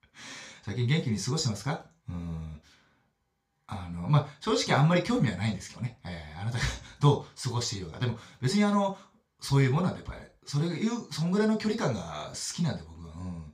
最近元気に過ごしてますかうんあの、まあ、正直あんまり興味はないんですけどね。えー、あなたがどう過ごしてい,いようが。でも別にあの、そういうもんなんで、やっぱり、ね、それ言う、そんぐらいの距離感が好きなんで、僕は。うん